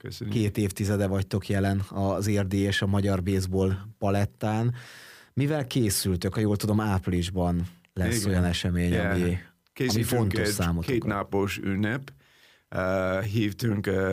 Köszönöm. Két évtizede vagytok jelen az érdi és a magyar baseball palettán. Mivel készültök? Ha jól tudom, áprilisban lesz Igen. olyan esemény, yeah. ami Készítünk fontos Két napos ünnep, Uh, hívtunk uh,